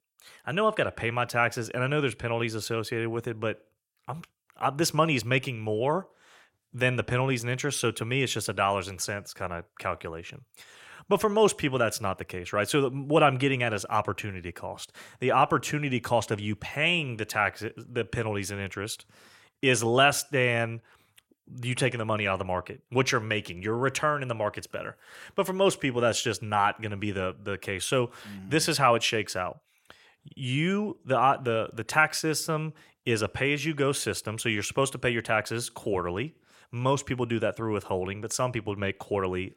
I know I've got to pay my taxes and I know there's penalties associated with it, but I'm, I, this money is making more than the penalties and interest. So to me, it's just a dollars and cents kind of calculation. But for most people, that's not the case, right? So the, what I'm getting at is opportunity cost. The opportunity cost of you paying the taxes, the penalties and interest is less than you taking the money out of the market what you're making your return in the market's better but for most people that's just not going to be the, the case so mm-hmm. this is how it shakes out you the, the the tax system is a pay-as-you-go system so you're supposed to pay your taxes quarterly most people do that through withholding, but some people make quarterly